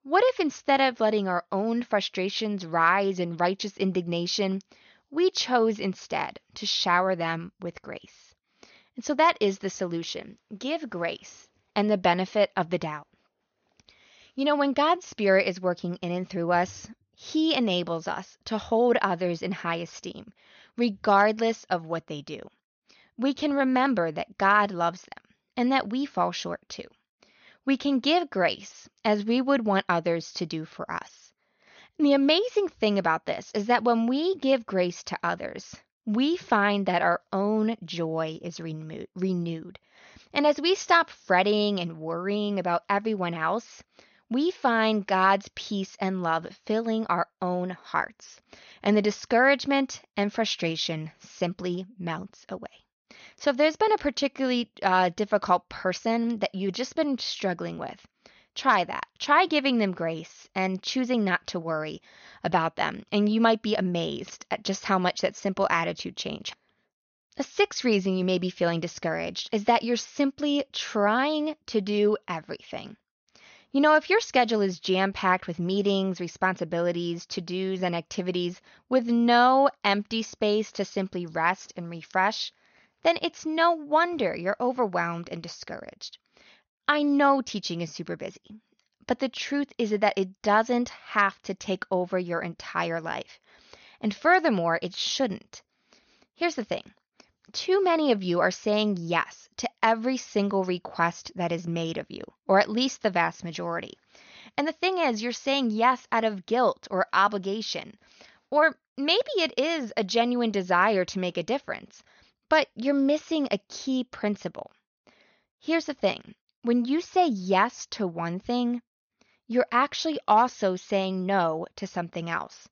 what if instead of letting our own frustrations rise in righteous indignation we chose instead to shower them with grace and so that is the solution give grace and the benefit of the doubt you know, when God's Spirit is working in and through us, He enables us to hold others in high esteem, regardless of what they do. We can remember that God loves them and that we fall short too. We can give grace as we would want others to do for us. And the amazing thing about this is that when we give grace to others, we find that our own joy is renewed. And as we stop fretting and worrying about everyone else, we find god's peace and love filling our own hearts and the discouragement and frustration simply melts away so if there's been a particularly uh, difficult person that you've just been struggling with try that try giving them grace and choosing not to worry about them and you might be amazed at just how much that simple attitude change a sixth reason you may be feeling discouraged is that you're simply trying to do everything you know, if your schedule is jam packed with meetings, responsibilities, to do's, and activities with no empty space to simply rest and refresh, then it's no wonder you're overwhelmed and discouraged. I know teaching is super busy, but the truth is that it doesn't have to take over your entire life. And furthermore, it shouldn't. Here's the thing too many of you are saying yes to Every single request that is made of you, or at least the vast majority. And the thing is, you're saying yes out of guilt or obligation, or maybe it is a genuine desire to make a difference, but you're missing a key principle. Here's the thing when you say yes to one thing, you're actually also saying no to something else.